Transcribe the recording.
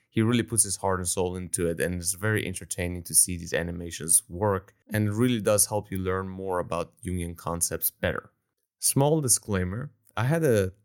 He really puts his heart and soul into it and it's very entertaining to see these animations work and it really does help you learn more about Jungian concepts better. Small disclaimer, I had a